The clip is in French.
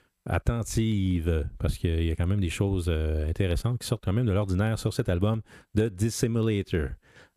attentive, parce qu'il y a quand même des choses euh, intéressantes qui sortent quand même de l'ordinaire sur cet album de Dissimulator.